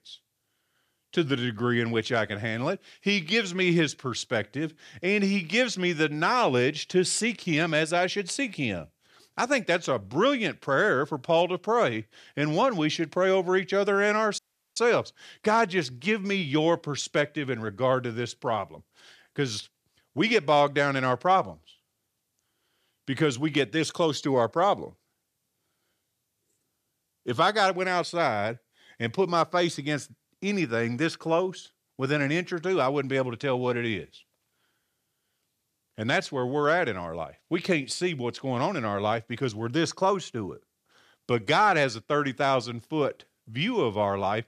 to the degree in which I can handle it. He gives me his perspective and he gives me the knowledge to seek him as I should seek him. I think that's a brilliant prayer for Paul to pray. And one, we should pray over each other and ourselves. God, just give me your perspective in regard to this problem because we get bogged down in our problems because we get this close to our problem. If I got went outside and put my face against anything this close, within an inch or two, I wouldn't be able to tell what it is. And that's where we're at in our life. We can't see what's going on in our life because we're this close to it. But God has a thirty thousand foot view of our